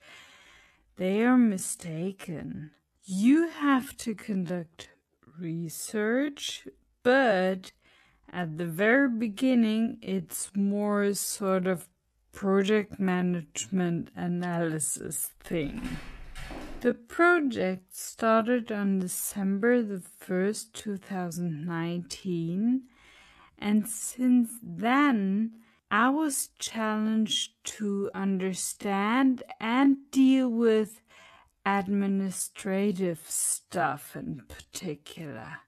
they are mistaken you have to conduct research but at the very beginning it's more a sort of project management analysis thing the project started on december the 1st 2019 and since then i was challenged to understand and deal with administrative stuff in particular